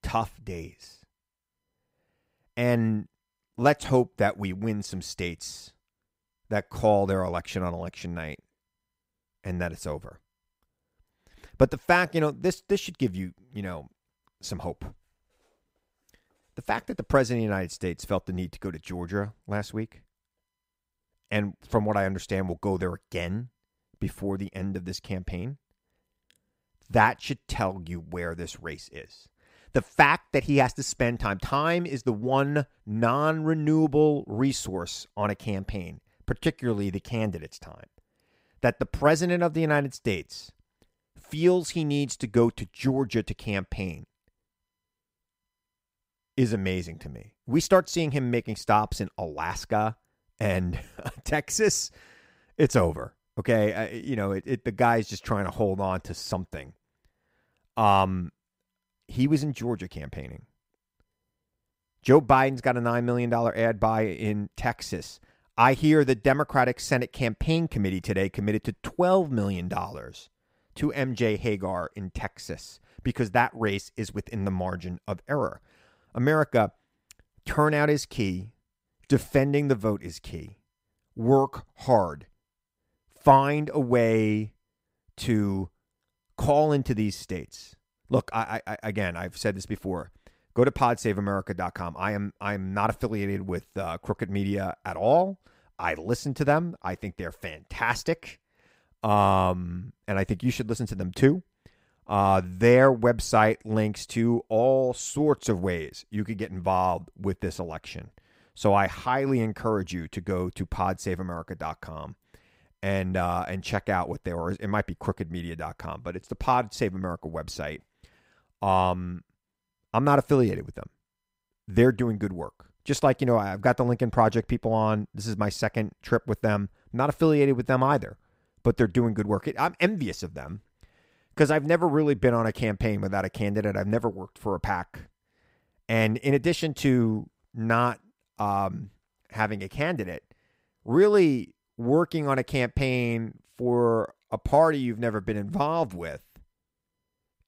tough days and let's hope that we win some states that call their election on election night and that it's over but the fact you know this this should give you you know some hope the fact that the president of the united states felt the need to go to georgia last week and from what i understand will go there again before the end of this campaign, that should tell you where this race is. The fact that he has to spend time, time is the one non renewable resource on a campaign, particularly the candidate's time. That the president of the United States feels he needs to go to Georgia to campaign is amazing to me. We start seeing him making stops in Alaska and Texas, it's over. Okay, uh, you know, it, it, the guy's just trying to hold on to something. Um, he was in Georgia campaigning. Joe Biden's got a $9 million ad buy in Texas. I hear the Democratic Senate campaign committee today committed to $12 million to MJ Hagar in Texas because that race is within the margin of error. America, turnout is key, defending the vote is key. Work hard. Find a way to call into these states. Look, I, I again, I've said this before. Go to podsaveamerica.com. I am I'm not affiliated with uh, Crooked media at all. I listen to them. I think they're fantastic. Um, and I think you should listen to them too. Uh, their website links to all sorts of ways you could get involved with this election. So I highly encourage you to go to PodSaveAmerica.com and uh, and check out what they are it might be crookedmedia.com but it's the Pod Save America website um I'm not affiliated with them they're doing good work just like you know I've got the Lincoln Project people on this is my second trip with them I'm not affiliated with them either but they're doing good work I'm envious of them cuz I've never really been on a campaign without a candidate I've never worked for a PAC and in addition to not um, having a candidate really Working on a campaign for a party you've never been involved with